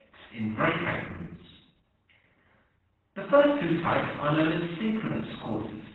in breakout rooms. The first two types are known as synchronous courses